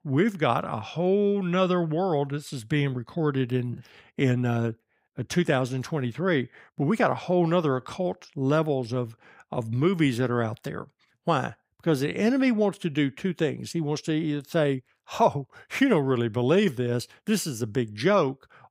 we've got a whole nother world. This is being recorded in, in uh, 2023. But we got a whole nother occult levels of, of movies that are out there. Why? Because the enemy wants to do two things. He wants to either say, oh, you don't really believe this. This is a big joke.